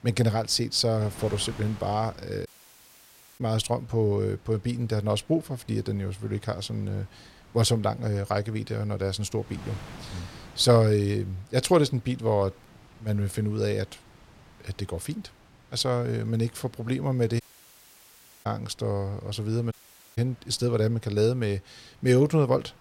Men generelt set, så får du simpelthen bare øh, ekstremt meget strøm på, øh, på bilen, der den også brug for, fordi den jo selvfølgelig ikke har sådan, øh, hvor som lang øh, rækkevidde, når der er sådan en stor bil. Jo. Mm. Så øh, jeg tror, det er sådan en bil, hvor man vil finde ud af, at, at det går fint altså øh, man ikke får problemer med det rækkeviddeangst og, og så videre. Man ikke hen et sted hvor er, man kan lade med med 800 volt.